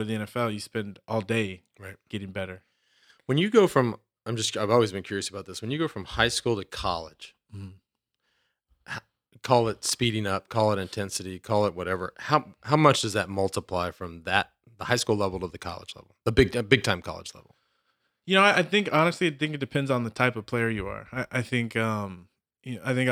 the nfl you spend all day right. getting better when you go from i'm just i've always been curious about this when you go from high school to college mm-hmm. call it speeding up call it intensity call it whatever how how much does that multiply from that the high school level to the college level the big, the big time college level you know I, I think honestly i think it depends on the type of player you are i, I think um you know, I think